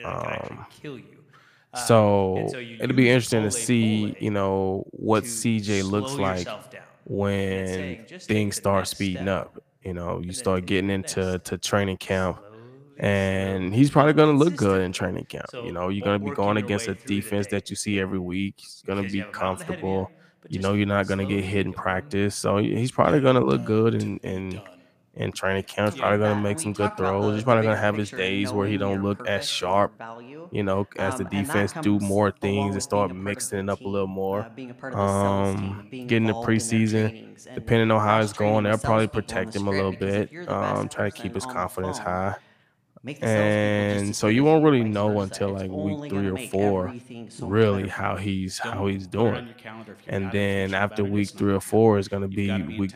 Um, so it'll be interesting to see you know what CJ looks like when things start speeding up. You know, you start getting into to training camp, and he's probably going to look good in training camp. You know, you're going to be going against a defense that you see every week. He's going to be comfortable. You know, you're not gonna get hit in practice, so he's probably gonna look good and and and training camp's probably gonna make some good throws. He's probably gonna have his days where he don't look as sharp, you know, as the defense do more things and start mixing it up a little more. Um, getting the preseason, depending on how it's going, they'll probably protect him a little bit, um, try to keep his confidence high. And so you won't really know until like week three or four, really how he's how he's doing. And then after week three or four is going to be week